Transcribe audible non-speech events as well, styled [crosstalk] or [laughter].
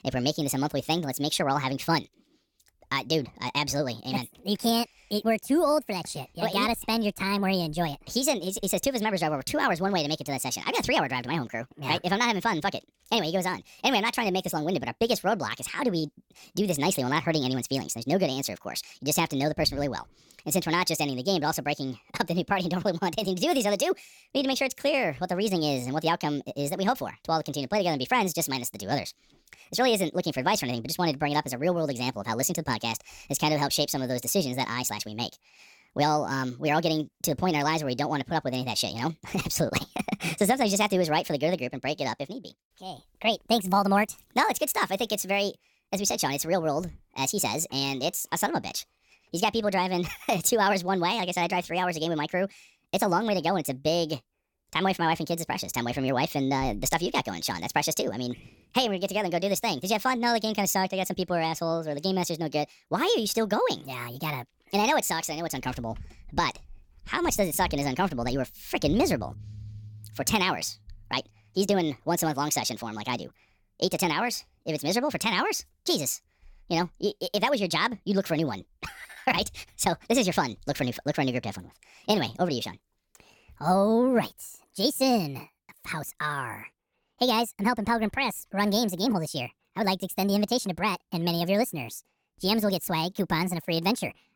If we're making this a monthly thing, let's make sure we're all having fun. Uh, dude, uh, absolutely. Amen. That's, you can't. It, we're too old for that shit. You well, gotta he, spend your time where you enjoy it. He's in. He's, he says two of his members drive over two hours one way to make it to that session. I've got a three-hour drive to my home crew. Yeah. Right? If I'm not having fun, fuck it. Anyway, he goes on. Anyway, I'm not trying to make this long-winded, but our biggest roadblock is how do we do this nicely while not hurting anyone's feelings? There's no good answer, of course. You just have to know the person really well. And since we're not just ending the game, but also breaking up the new party, and don't really want anything to do with these other two. We need to make sure it's clear what the reasoning is and what the outcome is that we hope for to all continue to play together and be friends, just minus the two others. This really isn't looking for advice or anything, but just wanted to bring it up as a real world example of how listening to the podcast has kind of helped shape some of those decisions that I slash we make. Um, we are all getting to the point in our lives where we don't want to put up with any of that shit, you know? [laughs] Absolutely. [laughs] so sometimes you just have to do what's right for the good of the group and break it up if need be. Okay, great. Thanks, Voldemort. No, it's good stuff. I think it's very, as we said, Sean, it's real world, as he says, and it's a son of a bitch. He's got people driving [laughs] two hours one way. Like I said, I drive three hours a game with my crew. It's a long way to go, and it's a big time away from my wife and kids is precious. Time away from your wife and uh, the stuff you've got going, Sean, that's precious too. I mean, hey, we're going to get together and go do this thing. Did you have fun? No, the game kind of sucked. I got some people who are assholes, or the game master's no good why are you still going yeah you gotta and i know it sucks and i know it's uncomfortable but how much does it suck and is uncomfortable that you were freaking miserable for 10 hours right he's doing once a month long session for him like i do eight to ten hours if it's miserable for 10 hours Jesus you know if that was your job you'd look for a new one [laughs] right so this is your fun look for a new look for a new group to have fun with Anyway, over to you, Sean. All right. Jason of House R. Hey, guys. I'm helping Pelgrim Press run games at Game Hole this year. I would like to extend the invitation to Brett and many of your listeners. GMs will get swag, coupons, and a free adventure.